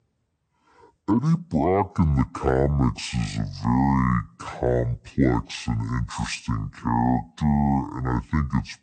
Eddie Brock in the comics is a very complex and interesting character. And I think it's